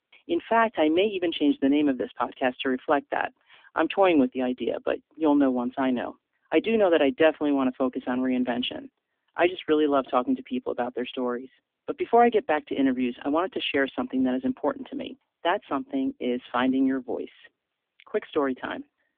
In fact, I may even change the name of this podcast to reflect that. I'm toying with the idea, but you'll know once I know. I do know that I definitely want to focus on reinvention. I just really love talking to people about their stories. But before I get back to interviews, I wanted to share something that is important to me. That something is finding your voice. Quick story time